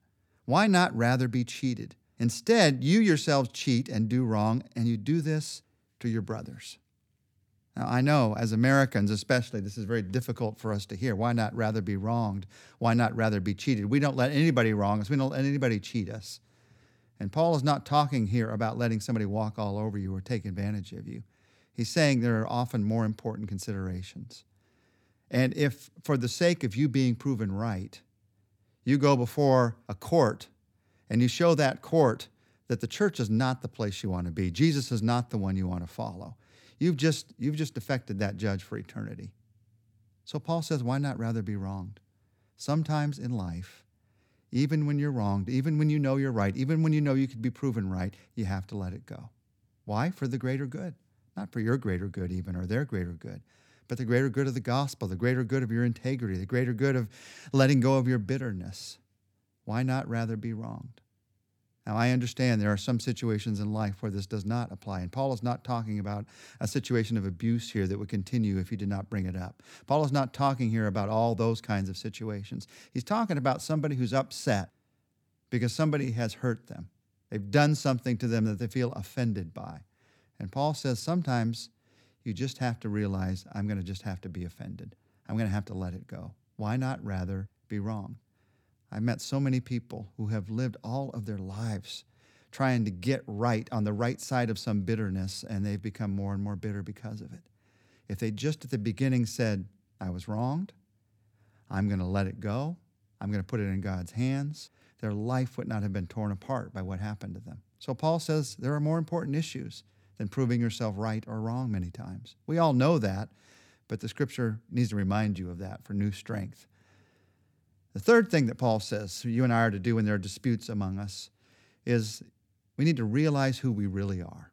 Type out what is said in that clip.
Why not rather be cheated? Instead, you yourselves cheat and do wrong, and you do this to your brothers i know as americans especially this is very difficult for us to hear why not rather be wronged why not rather be cheated we don't let anybody wrong us we don't let anybody cheat us and paul is not talking here about letting somebody walk all over you or take advantage of you he's saying there are often more important considerations and if for the sake of you being proven right you go before a court and you show that court that the church is not the place you want to be jesus is not the one you want to follow You've just you've just affected that judge for eternity. So Paul says, why not rather be wronged? Sometimes in life, even when you're wronged, even when you know you're right, even when you know you could be proven right, you have to let it go. Why? For the greater good. Not for your greater good, even, or their greater good, but the greater good of the gospel, the greater good of your integrity, the greater good of letting go of your bitterness. Why not rather be wronged? Now, I understand there are some situations in life where this does not apply. And Paul is not talking about a situation of abuse here that would continue if he did not bring it up. Paul is not talking here about all those kinds of situations. He's talking about somebody who's upset because somebody has hurt them. They've done something to them that they feel offended by. And Paul says sometimes you just have to realize I'm going to just have to be offended, I'm going to have to let it go. Why not rather be wrong? I met so many people who have lived all of their lives trying to get right on the right side of some bitterness, and they've become more and more bitter because of it. If they just at the beginning said, I was wronged, I'm gonna let it go, I'm gonna put it in God's hands, their life would not have been torn apart by what happened to them. So Paul says there are more important issues than proving yourself right or wrong many times. We all know that, but the scripture needs to remind you of that for new strength. The third thing that Paul says you and I are to do when there are disputes among us is we need to realize who we really are.